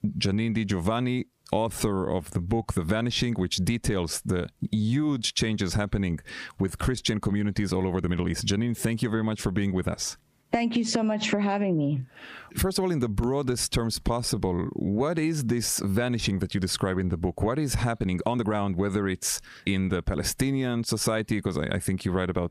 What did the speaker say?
Janine Di Giovanni, author of the book The Vanishing, which details the huge changes happening with Christian communities all over the Middle East. Janine, thank you very much for being with us. Thank you so much for having me. First of all, in the broadest terms possible, what is this vanishing that you describe in the book? What is happening on the ground? Whether it's in the Palestinian society, because I, I think you write